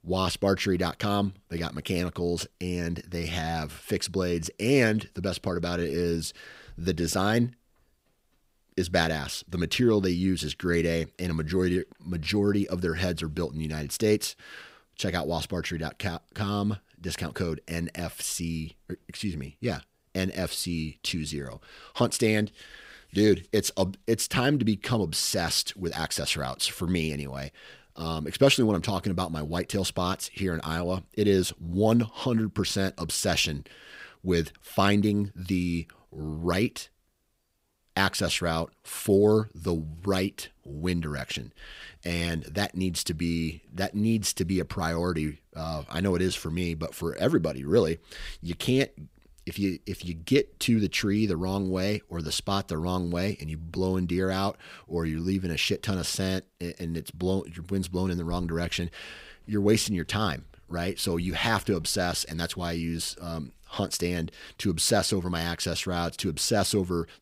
Wasparchery.com, they got mechanicals and they have fixed blades. And the best part about it is the design is badass. The material they use is grade A. And a majority, majority of their heads are built in the United States. Check out wasparchery.com discount code nfc or excuse me yeah nfc20 hunt stand dude it's a, it's time to become obsessed with access routes for me anyway um, especially when i'm talking about my whitetail spots here in iowa it is 100% obsession with finding the right access route for the right wind direction and that needs to be that needs to be a priority uh, i know it is for me but for everybody really you can't if you if you get to the tree the wrong way or the spot the wrong way and you're blowing deer out or you're leaving a shit ton of scent and it's blown your wind's blowing in the wrong direction you're wasting your time right so you have to obsess and that's why i use um Hunt Stand to obsess over my access routes, to obsess over